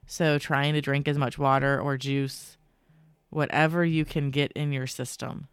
So, trying to drink as much water or juice, whatever you can get in your system